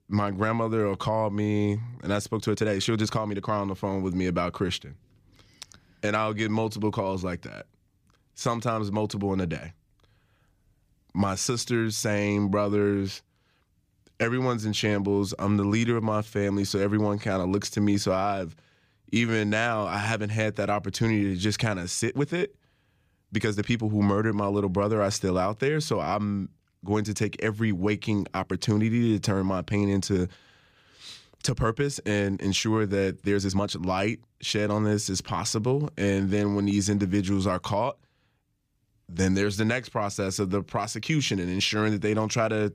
my grandmother. Will call me, and I spoke to her today. She'll just call me to cry on the phone with me about Christian and I'll get multiple calls like that. Sometimes multiple in a day. My sisters, same brothers, everyone's in shambles. I'm the leader of my family, so everyone kind of looks to me. So I've even now I haven't had that opportunity to just kind of sit with it because the people who murdered my little brother are still out there. So I'm going to take every waking opportunity to turn my pain into to purpose and ensure that there's as much light Shed on this is possible, and then when these individuals are caught, then there's the next process of the prosecution and ensuring that they don't try to